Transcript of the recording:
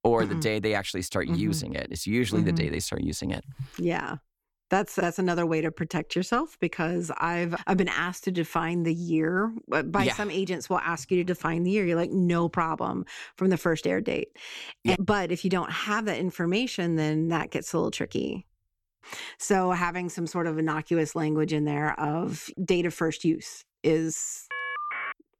or mm-hmm. the day they actually start mm-hmm. using it. It's usually mm-hmm. the day they start using it. Yeah. That's that's another way to protect yourself because I've I've been asked to define the year by yeah. some agents will ask you to define the year you're like no problem from the first air date. Yeah. And, but if you don't have that information then that gets a little tricky. So having some sort of innocuous language in there of date of first use is